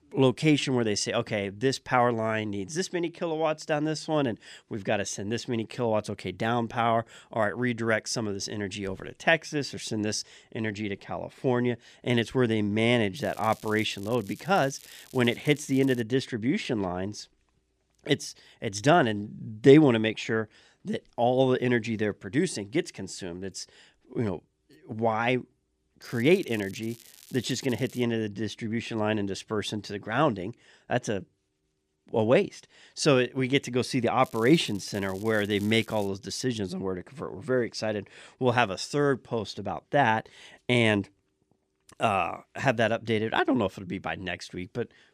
location where they say okay this power line needs this many kilowatts down this one and we've got to send this many kilowatts okay down power all right redirect some of this energy over to texas or send this energy to california and it's where they manage that operation load because when it hits the end of the distribution lines it's it's done and they want to make sure that all the energy they're producing gets consumed it's you know why create energy that's just going to hit the end of the distribution line and disperse into the grounding that's a a waste so it, we get to go see the operations center where they make all those decisions on where to convert we're very excited we'll have a third post about that and uh, have that updated. I don't know if it'll be by next week, but